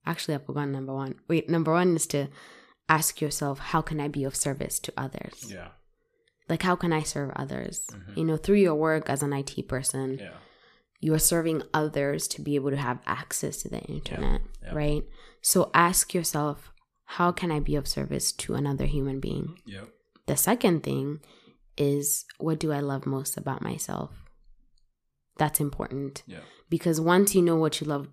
Actually, I forgot number one. Wait, number one is to ask yourself: How can I be of service to others? Yeah, like how can I serve others? Mm-hmm. You know, through your work as an IT person, yeah. you are serving others to be able to have access to the internet, yep. Yep. right? So, ask yourself: How can I be of service to another human being? Yeah. The second thing is: What do I love most about myself? That's important, yeah. Because once you know what you love